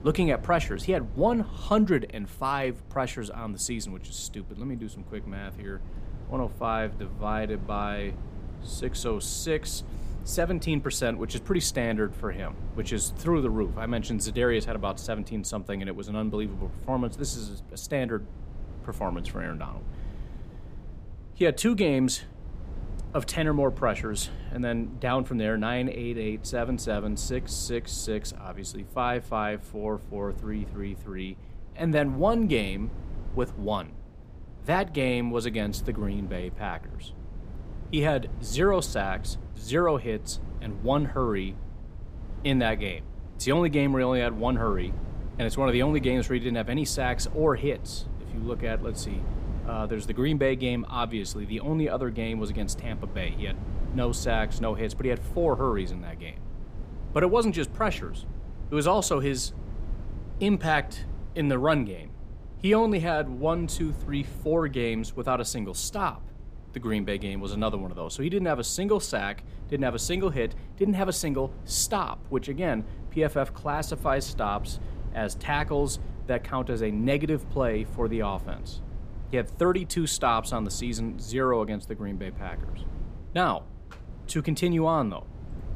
looking at pressures he had one hundred and five pressures on the season which is stupid let me do some quick math here 105 divided by 606 Seventeen percent, which is pretty standard for him, which is through the roof. I mentioned Zedarius had about seventeen something, and it was an unbelievable performance. This is a standard performance for Aaron Donald. He had two games of ten or more pressures, and then down from there: nine, eight, eight, seven, seven, six, six, six. Obviously, five, five, four, four, three, three, three, and then one game with one. That game was against the Green Bay Packers. He had zero sacks, zero hits, and one hurry in that game. It's the only game where he only had one hurry, and it's one of the only games where he didn't have any sacks or hits. If you look at, let's see, uh, there's the Green Bay game, obviously. The only other game was against Tampa Bay. He had no sacks, no hits, but he had four hurries in that game. But it wasn't just pressures, it was also his impact in the run game. He only had one, two, three, four games without a single stop. The Green Bay game was another one of those. So he didn't have a single sack, didn't have a single hit, didn't have a single stop, which again, PFF classifies stops as tackles that count as a negative play for the offense. He had 32 stops on the season, zero against the Green Bay Packers. Now, to continue on though,